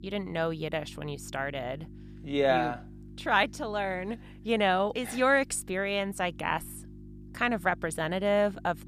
you didn't know Yiddish when you started. Yeah. You tried to learn, you know. Is your experience, I guess, kind of representative of